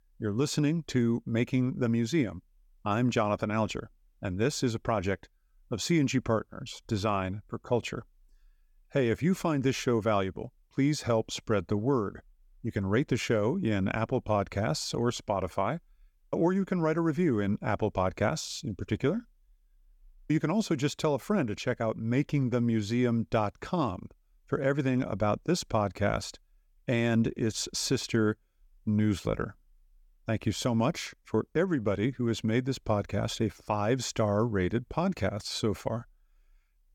you're listening to Making the Museum. I'm Jonathan Alger, and this is a project of CNG Partners, Design for Culture. Hey, if you find this show valuable, please help spread the word. You can rate the show in Apple Podcasts or Spotify, or you can write a review in Apple Podcasts in particular. You can also just tell a friend to check out MakingTheMuseum.com for everything about this podcast and its sister newsletter thank you so much for everybody who has made this podcast a five-star rated podcast so far.